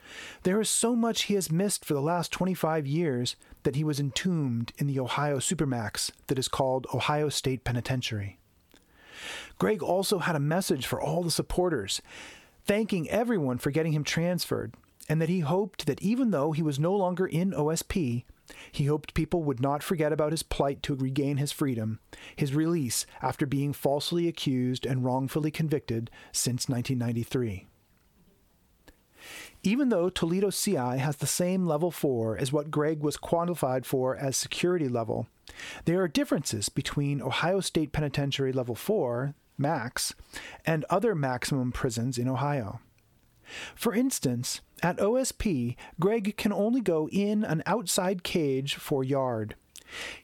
There is so much he has missed for the last 25 years that he was entombed in the Ohio Supermax that is called Ohio State Penitentiary. Greg also had a message for all the supporters, thanking everyone for getting him transferred, and that he hoped that even though he was no longer in OSP, he hoped people would not forget about his plight to regain his freedom his release after being falsely accused and wrongfully convicted since nineteen ninety three even though toledo ci has the same level four as what greg was quantified for as security level there are differences between ohio state penitentiary level four max and other maximum prisons in ohio for instance. At OSP, Greg can only go in an outside cage for yard.